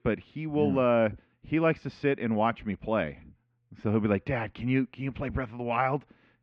But he will yeah. uh he likes to sit and watch me play. So he'll be like, Dad, can you can you play Breath of the Wild?